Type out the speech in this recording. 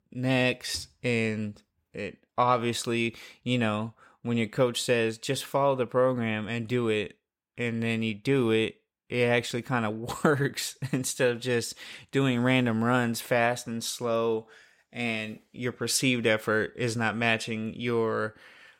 next. And it obviously, you know, when your coach says just follow the program and do it, and then you do it, it actually kind of works instead of just doing random runs fast and slow, and your perceived effort is not matching your